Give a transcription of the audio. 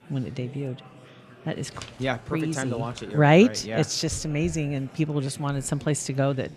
when it debuted. That is cool. yeah, perfect time to watch it. You're, right, right yeah. it's just amazing, and people just wanted some place to go that